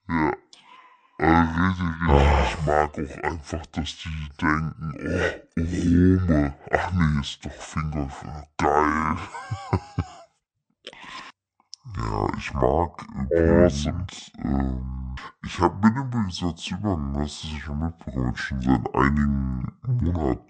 Ja. Äh, rede, rede, ah. Ich mag auch einfach, dass die denken, oh, Rome, ach nee, ist doch Fingolf, geil. Ja, ich mag übrigens. Awesome. Ähm, ich hab, bin übrigens dazu übergegangen, du hast es ja schon mitbekommen, schon seit einigen